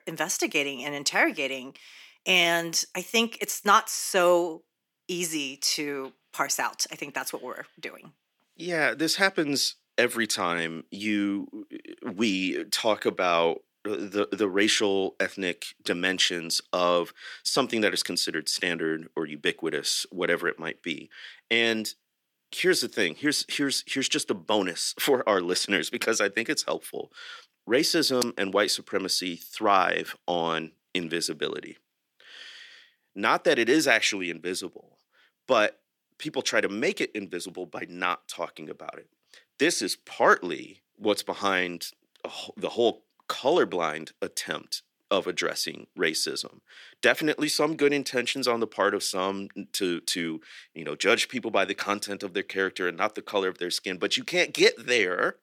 investigating and interrogating and i think it's not so easy to parse out i think that's what we're doing yeah this happens every time you, we talk about the, the racial ethnic dimensions of something that is considered standard or ubiquitous whatever it might be and here's the thing here's here's here's just a bonus for our listeners because i think it's helpful racism and white supremacy thrive on invisibility not that it is actually invisible but people try to make it invisible by not talking about it this is partly what's behind ho- the whole colorblind attempt of addressing racism. Definitely some good intentions on the part of some to to you know judge people by the content of their character and not the color of their skin, but you can't get there